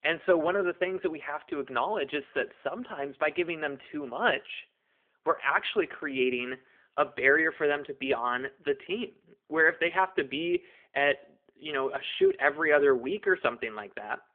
and so one of the things that we have to acknowledge is that sometimes by giving them too much we're actually creating a barrier for them to be on the team where if they have to be at you know a shoot every other week or something like that